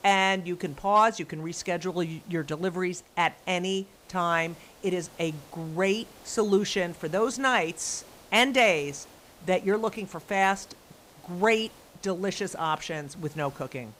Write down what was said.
And you can pause, you can reschedule your deliveries at any time. It is a great solution for those nights and days that you're looking for fast, great, delicious options with no cooking